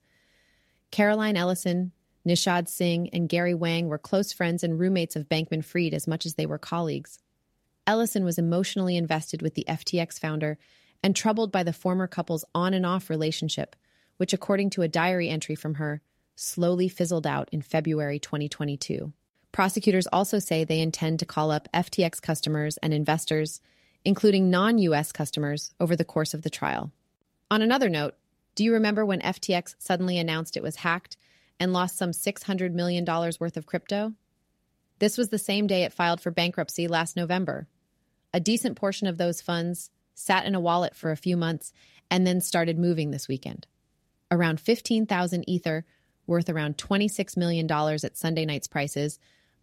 Caroline Ellison, Nishad Singh, and Gary Wang were close friends and roommates of Bankman Freed as much as they were colleagues. Ellison was emotionally invested with the FTX founder and troubled by the former couple's on and off relationship. Which, according to a diary entry from her, slowly fizzled out in February 2022. Prosecutors also say they intend to call up FTX customers and investors, including non US customers, over the course of the trial. On another note, do you remember when FTX suddenly announced it was hacked and lost some $600 million worth of crypto? This was the same day it filed for bankruptcy last November. A decent portion of those funds sat in a wallet for a few months and then started moving this weekend. Around 15,000 Ether, worth around $26 million at Sunday night's prices,